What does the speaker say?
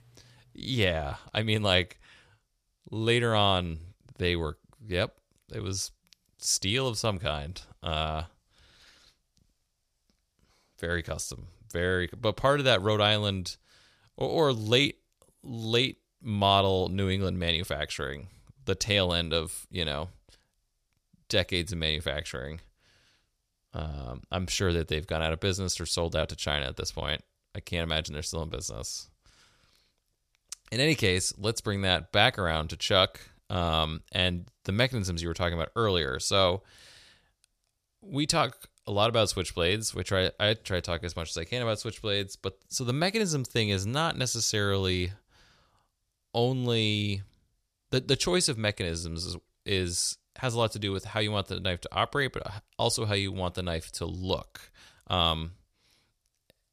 yeah. I mean, like later on, they were yep. It was steel of some kind, uh, very custom, very. But part of that Rhode Island or, or late late model New England manufacturing, the tail end of you know decades of manufacturing. Um, I'm sure that they've gone out of business or sold out to China at this point. I can't imagine they're still in business in any case. Let's bring that back around to Chuck. Um, and the mechanisms you were talking about earlier. So we talk a lot about switchblades, which I, I try to talk as much as I can about switchblades, but so the mechanism thing is not necessarily only the, the choice of mechanisms is, is, has a lot to do with how you want the knife to operate, but also how you want the knife to look. Um,